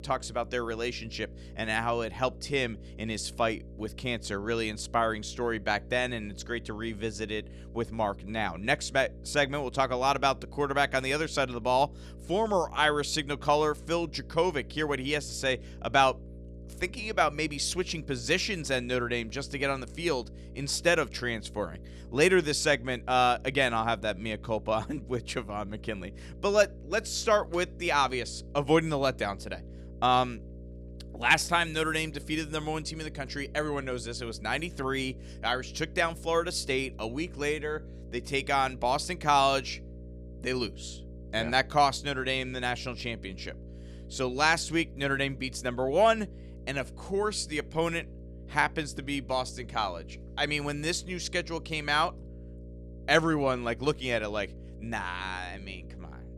talks about their relationship. Relationship and how it helped him in his fight with cancer—really inspiring story back then—and it's great to revisit it with Mark now. Next segment, we'll talk a lot about the quarterback on the other side of the ball. Former Irish signal caller Phil Jakovic—hear what he has to say about thinking about maybe switching positions at Notre Dame just to get on the field instead of transferring. Later this segment, uh, again, I'll have that Mia Coppa with Javon McKinley. But let, let's start with the obvious: avoiding the letdown today. Um, last time Notre Dame defeated the number one team in the country everyone knows this it was 93 the Irish took down Florida State a week later they take on Boston College they lose and yeah. that cost Notre Dame the national championship so last week Notre Dame beats number one and of course the opponent happens to be Boston College I mean when this new schedule came out everyone like looking at it like nah I mean come on